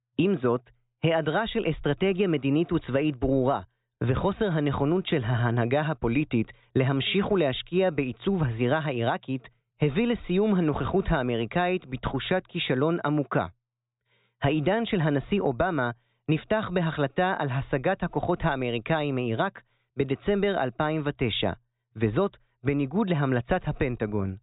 עם זאת, היעדרה של אסטרטגיה מדינית וצבאית ברורה, וחוסר הנכונות של ההנהגה הפוליטית להמשיך ולהשקיע בעיצוב הזירה העיראקית, הביא לסיום הנוכחות האמריקאית בתחושת כישלון עמוקה. העידן של הנשיא אובמה נפתח בהחלטה על השגת הכוחות האמריקאים מעיראק בדצמבר 2009, וזאת בניגוד להמלצת הפנטגון.